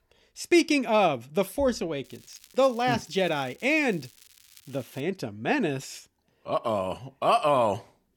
speaking of The Force Awakens, The Last Jedi, and The Phantom Menace. Uh oh, uh oh.